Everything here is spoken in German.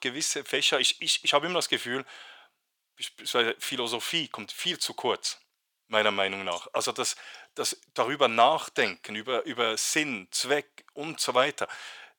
gewisse Fächer, ich, ich, ich habe immer das Gefühl, Philosophie kommt viel zu kurz, meiner Meinung nach. Also das, das darüber nachdenken, über, über Sinn, Zweck und so weiter,